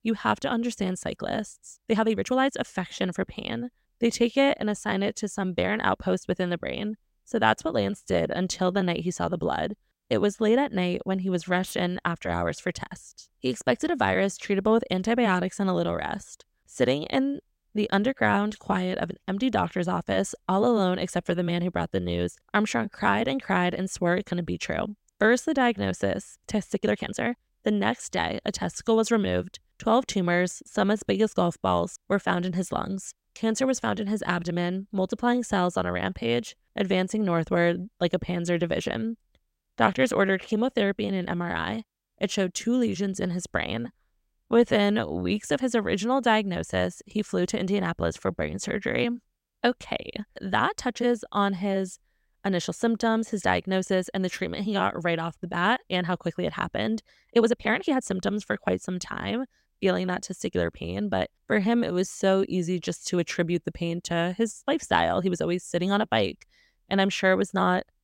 You have to understand cyclists. They have a ritualized affection for pain. They take it and assign it to some barren outpost within the brain. So that's what Lance did until the night he saw the blood. It was late at night when he was rushed in after hours for tests. He expected a virus treatable with antibiotics and a little rest. Sitting in the underground quiet of an empty doctor's office, all alone except for the man who brought the news, Armstrong cried and cried and swore it couldn't be true. First, the diagnosis testicular cancer. The next day, a testicle was removed. Twelve tumors, some as big as golf balls, were found in his lungs. Cancer was found in his abdomen, multiplying cells on a rampage, advancing northward like a panzer division. Doctors ordered chemotherapy and an MRI. It showed two lesions in his brain. Within weeks of his original diagnosis, he flew to Indianapolis for brain surgery. Okay, that touches on his initial symptoms, his diagnosis, and the treatment he got right off the bat and how quickly it happened. It was apparent he had symptoms for quite some time, feeling that testicular pain, but for him, it was so easy just to attribute the pain to his lifestyle. He was always sitting on a bike, and I'm sure it was not